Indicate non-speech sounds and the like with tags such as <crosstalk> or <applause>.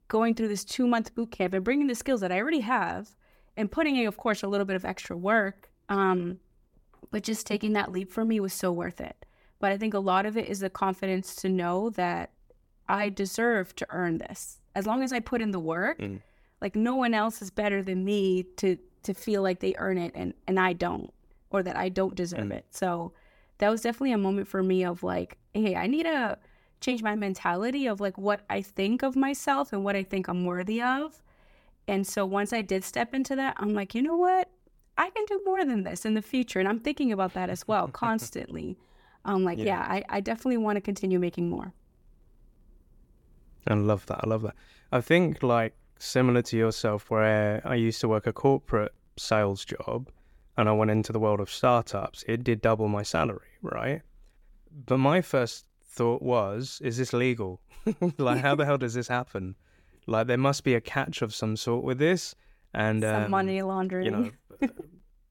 going through this two month boot camp and bringing the skills that I already have and putting in, of course, a little bit of extra work. Um, but just taking that leap for me was so worth it but i think a lot of it is the confidence to know that i deserve to earn this as long as i put in the work mm. like no one else is better than me to to feel like they earn it and, and i don't or that i don't deserve mm. it so that was definitely a moment for me of like hey i need to change my mentality of like what i think of myself and what i think i'm worthy of and so once i did step into that i'm like you know what i can do more than this in the future and i'm thinking about that as well constantly <laughs> I'm um, like, yeah, yeah I, I definitely want to continue making more. I love that. I love that. I think like similar to yourself, where I used to work a corporate sales job, and I went into the world of startups. It did double my salary, right? But my first thought was, is this legal? <laughs> like, how the <laughs> hell does this happen? Like, there must be a catch of some sort with this. And some um, money laundering. You know, <laughs>